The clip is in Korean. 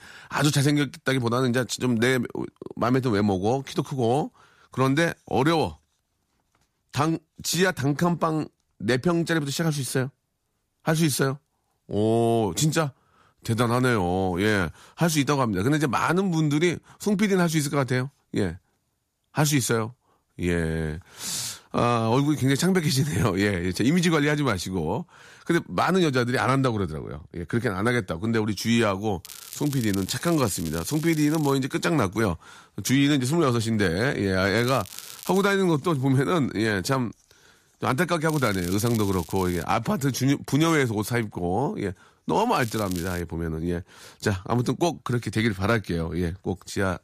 아주 잘생겼다기 보다는 이제 좀내 마음에 드 외모고, 키도 크고. 그런데, 어려워. 당, 지하 단칸방 4평짜리부터 시작할 수 있어요? 할수 있어요? 오, 진짜? 대단하네요. 예. 할수 있다고 합니다. 근데 이제 많은 분들이, 송피 d 는할수 있을 것 같아요. 예. 할수 있어요. 예. 아, 얼굴이 굉장히 창백해지네요. 예. 이미지 관리 하지 마시고. 근데 많은 여자들이 안 한다고 그러더라고요. 예. 그렇게는 안하겠다 근데 우리 주의하고 송 PD는 착한 것 같습니다. 송 PD는 뭐 이제 끝장났고요. 주의는 이제 26인데, 예. 애가 하고 다니는 것도 보면은, 예. 참, 안타깝게 하고 다녀요. 의상도 그렇고, 이게 예. 아파트 분여, 분회에서옷 사입고, 예. 너무 알뜰합니다. 예. 보면은, 예. 자, 아무튼 꼭 그렇게 되길 바랄게요. 예. 꼭 지하